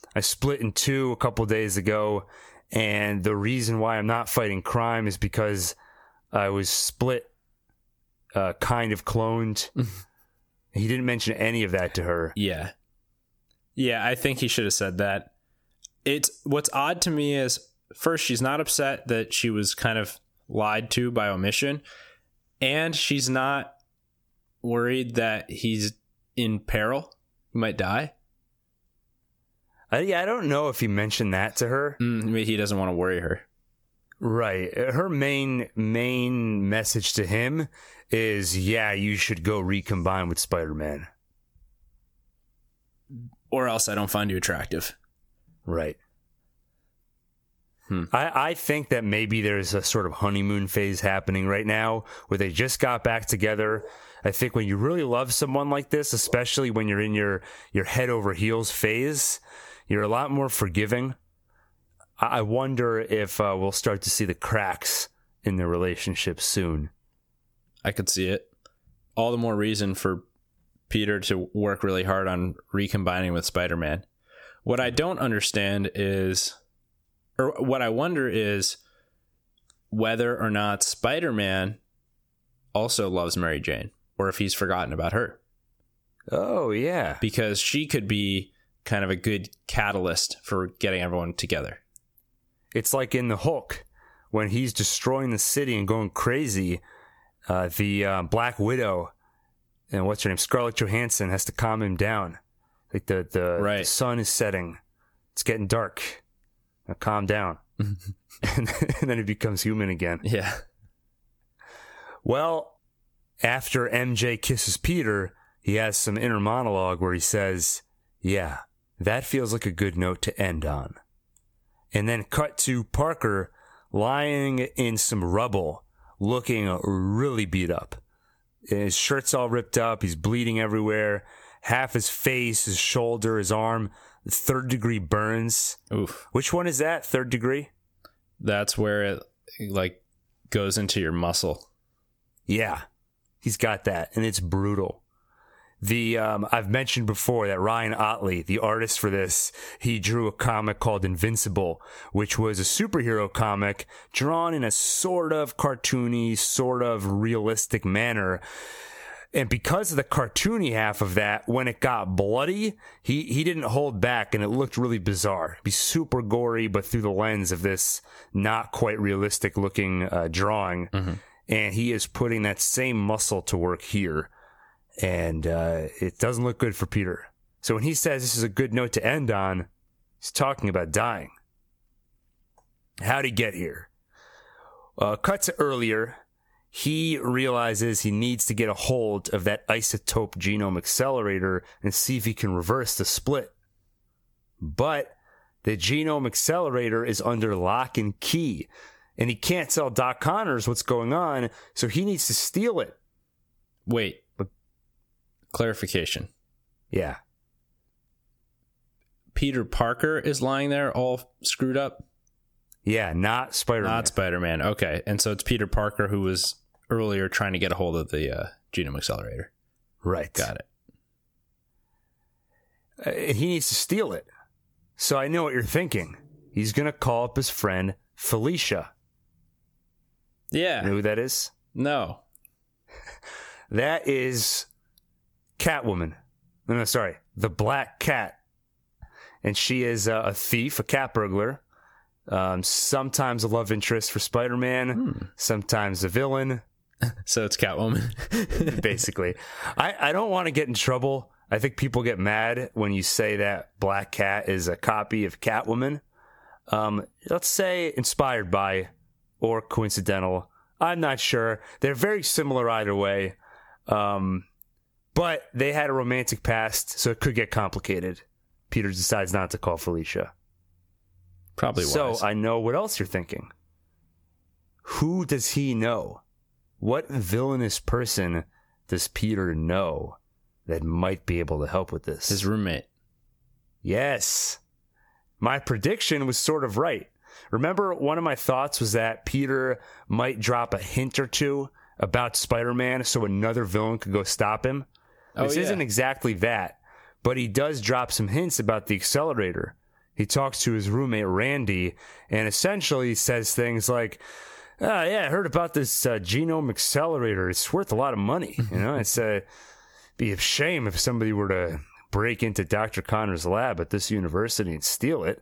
I split in two a couple of days ago, and the reason why I'm not fighting crime is because I was split, uh, kind of cloned. he didn't mention any of that to her. Yeah, yeah. I think he should have said that it's what's odd to me is first she's not upset that she was kind of lied to by omission and she's not worried that he's in peril he might die i, yeah, I don't know if you mentioned that to her mm, I mean, he doesn't want to worry her right her main main message to him is yeah you should go recombine with spider-man or else i don't find you attractive Right. Hmm. I, I think that maybe there's a sort of honeymoon phase happening right now where they just got back together. I think when you really love someone like this, especially when you're in your, your head over heels phase, you're a lot more forgiving. I, I wonder if uh, we'll start to see the cracks in their relationship soon. I could see it. All the more reason for Peter to work really hard on recombining with Spider Man. What I don't understand is, or what I wonder is whether or not Spider Man also loves Mary Jane, or if he's forgotten about her. Oh, yeah. Because she could be kind of a good catalyst for getting everyone together. It's like in The Hulk, when he's destroying the city and going crazy, uh, the uh, Black Widow, and what's her name? Scarlett Johansson has to calm him down. Like the, the, right. the sun is setting. It's getting dark. Now calm down. and then and he becomes human again. Yeah. Well, after MJ kisses Peter, he has some inner monologue where he says, Yeah, that feels like a good note to end on. And then cut to Parker lying in some rubble, looking really beat up. His shirt's all ripped up, he's bleeding everywhere half his face his shoulder his arm third degree burns Oof. which one is that third degree that's where it like goes into your muscle yeah he's got that and it's brutal The um, i've mentioned before that ryan otley the artist for this he drew a comic called invincible which was a superhero comic drawn in a sort of cartoony sort of realistic manner and because of the cartoony half of that, when it got bloody, he, he didn't hold back and it looked really bizarre. would be super gory, but through the lens of this not quite realistic looking uh, drawing. Mm-hmm. And he is putting that same muscle to work here. And uh, it doesn't look good for Peter. So when he says this is a good note to end on, he's talking about dying. How'd he get here? Uh, Cuts earlier. He realizes he needs to get a hold of that isotope genome accelerator and see if he can reverse the split. But the genome accelerator is under lock and key, and he can't tell Doc Connors what's going on, so he needs to steal it. Wait, but- clarification? Yeah. Peter Parker is lying there, all screwed up. Yeah, not Spider. Not Spider Man. Okay, and so it's Peter Parker who was. Earlier, trying to get a hold of the uh, genome accelerator, right? Got it. He needs to steal it. So I know what you're thinking. He's gonna call up his friend Felicia. Yeah, you know who that is? No. that is Catwoman. No, sorry, the Black Cat, and she is a thief, a cat burglar. Um, sometimes a love interest for Spider Man. Hmm. Sometimes a villain. So it's Catwoman, basically. I, I don't want to get in trouble. I think people get mad when you say that Black Cat is a copy of Catwoman. Um, let's say inspired by, or coincidental. I'm not sure. They're very similar either way. Um, but they had a romantic past, so it could get complicated. Peter decides not to call Felicia. Probably. Wise. So I know what else you're thinking. Who does he know? What villainous person does Peter know that might be able to help with this? His roommate. Yes. My prediction was sort of right. Remember, one of my thoughts was that Peter might drop a hint or two about Spider Man so another villain could go stop him? This oh, yeah. isn't exactly that, but he does drop some hints about the accelerator. He talks to his roommate, Randy, and essentially says things like, uh, yeah, i heard about this uh, genome accelerator. it's worth a lot of money. you know, it's uh, be a shame if somebody were to break into dr. connors' lab at this university and steal it.